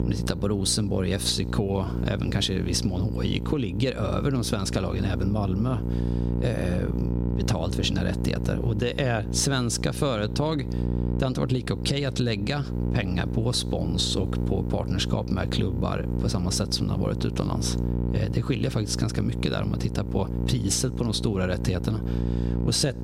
Om ni tittar på Rosenborg, FCK, även kanske i viss mån HIK ligger över de svenska lagen, även Malmö betalt för sina rättigheter. Och det är svenska företag, det har inte varit lika okej okay att lägga pengar på spons och på partnerskap med klubbar på samma sätt som det har varit utomlands. Det skiljer faktiskt ganska mycket där om man tittar på priset på de stora rättigheterna. Och